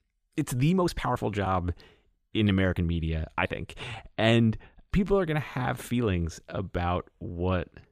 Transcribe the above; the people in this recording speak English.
it's the most powerful job in american media i think and people are going to have feelings about what